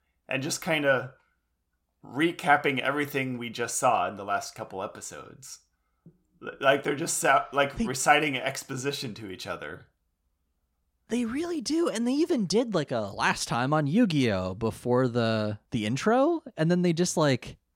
and just kinda recapping everything we just saw in the last couple episodes like they're just sa- like they, reciting an exposition to each other. They really do and they even did like a last time on Yu-Gi-Oh before the the intro and then they just like